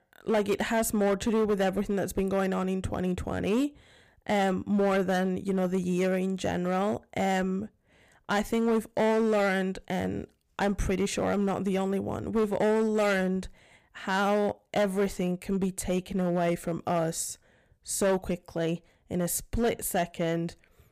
like it has more to do with everything that's been going on in twenty twenty. Um, more than you know the year in general um i think we've all learned and i'm pretty sure i'm not the only one we've all learned how everything can be taken away from us so quickly in a split second